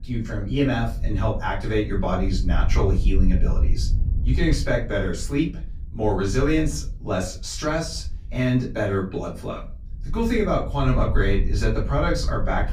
you from EMF and help activate your body's natural healing abilities. You can expect better sleep, more resilience, less stress, and better blood flow. The cool thing about Quantum Upgrade is that the products are backed